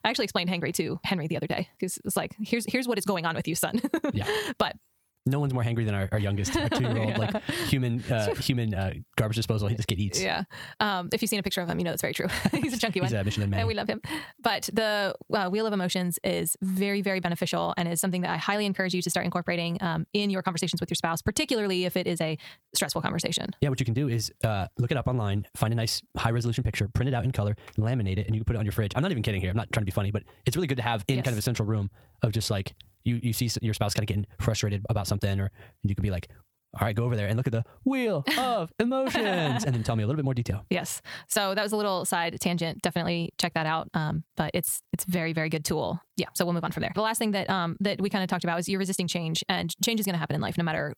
I actually explained Hangry to Henry the other day. Cause it's like, here's here's what is going on with you, son. yeah. But no one's more hangry than our our youngest two year old like human uh human uh garbage disposal. He just kid eats. Yeah. Um, if you've seen a picture of him, you know that's very true. he's a chunky one, he's a mission and man, and we love him. But the uh, wheel of emotions is very, very beneficial and is something that I highly encourage you to start incorporating um, in your conversations with your spouse, particularly if it is a stressful conversation. Yeah, what you can do is uh, look it up online, find a nice high resolution picture, print it out in color. Laminate it and you can put it on your fridge. I'm not even kidding here. I'm not trying to be funny, but it's really good to have in yes. kind of a central room of just like you, you see your spouse kind of getting frustrated about something, or you can be like, all right, go over there and look at the wheel of emotions and then tell me a little bit more detail. Yes. So that was a little side tangent. Definitely check that out. Um, but it's, it's very, very good tool. Yeah. So we'll move on from there. The last thing that um, that we kinda talked about is you're resisting change and change is gonna happen in life no matter